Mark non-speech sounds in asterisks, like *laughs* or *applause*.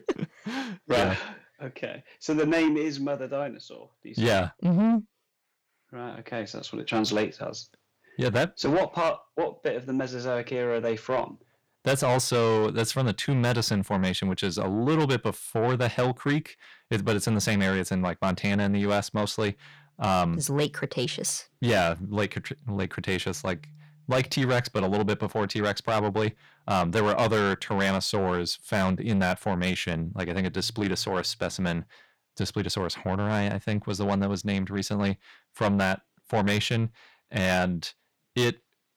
*laughs* *laughs* right. Yeah. Okay. So the name is Mother Dinosaur. These yeah. Mm-hmm. Right. Okay. So that's what it translates as. Yeah, that. So, what part, what bit of the Mesozoic era are they from? That's also, that's from the Two Medicine Formation, which is a little bit before the Hell Creek, but it's in the same area. areas in like Montana in the U.S. mostly. Um, it's late Cretaceous. Yeah, late, late Cretaceous, like like T Rex, but a little bit before T Rex, probably. Um, there were other Tyrannosaurs found in that formation, like I think a Displetosaurus specimen, Displetosaurus Horneri, I think was the one that was named recently from that formation. And, it